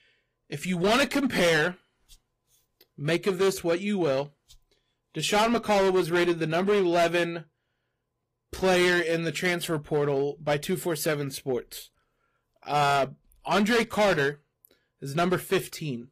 if you want to compare make of this what you will deshaun mccullough was rated the number 11 player in the transfer portal by 247 sports uh, andre carter is number 15